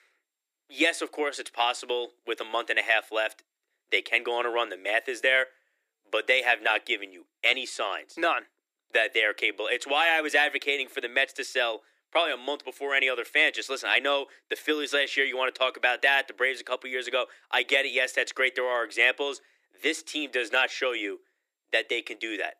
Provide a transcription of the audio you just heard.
yes, of course, it's possible with a month and a half left, they can go on a run. The math is there, but they have not given you any signs, none, that they are capable. It's why I was advocating for the Mets to sell probably a month before any other fan. Just listen. I know the Phillies last year. You want to talk about that? The Braves a couple of years ago. I get it. Yes, that's great. There are examples. This team does not show you. That they can do that.